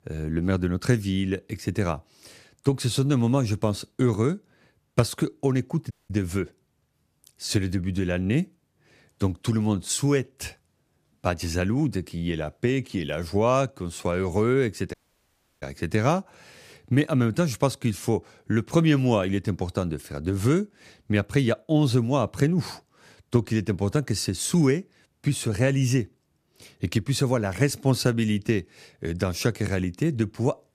euh, le maire de notre ville, etc. Donc ce sont des moments, je pense, heureux parce qu'on écoute des voeux. C'est le début de l'année, donc tout le monde souhaite. Pas des alouds, qu'il y ait la paix, qu'il y ait la joie, qu'on soit heureux, etc., etc. Mais en même temps, je pense qu'il faut. Le premier mois, il est important de faire des vœux, mais après, il y a 11 mois après nous. Donc, il est important que ces souhaits puissent se réaliser et qu'ils puissent avoir la responsabilité dans chaque réalité de pouvoir